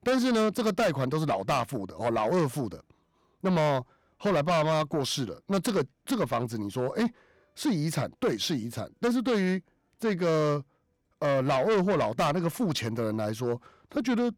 但是呢，这个贷款都是老大付的哦，老二付的。那么后来爸爸妈妈过世了，那这个这个房子，你说哎、欸，是遗产？对，是遗产。但是对于这个。呃，老二或老大那个付钱的人来说，他觉得